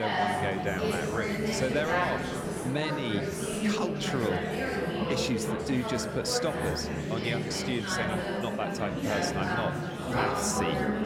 don't want to go down that route so there are many cultural Issues that do just put stoppers on younger students, saying "I'm not that type of person. I'm not mathsy.